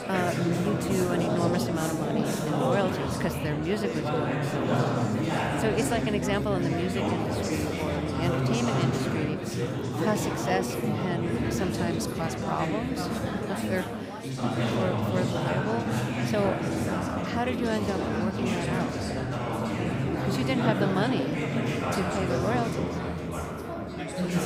uh, U2 an enormous amount of money in royalties because their music was doing so well. So it's like an example in the music industry or in the entertainment industry how success can sometimes cause problems for for for the label so how did you end up working that out cuz you didn't have the money to pay the royalties